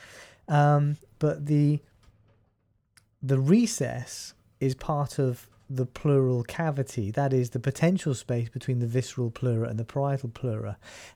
Um, but the the recess is part of the pleural cavity, that is the potential space between the visceral pleura and the parietal pleura.